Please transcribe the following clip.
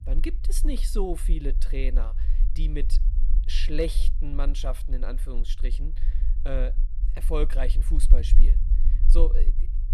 dann gibt es nicht so viele Trainer, die mit schlechten Mannschaften in Anführungsstrichen äh, erfolgreichen Fußball spielen. So,